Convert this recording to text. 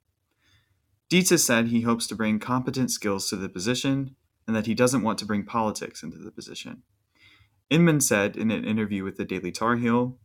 Dietz has said he hopes to bring competent skills to the position and that he doesn't want to bring politics into the position. Inman said in an interview with the Daily Tar Heel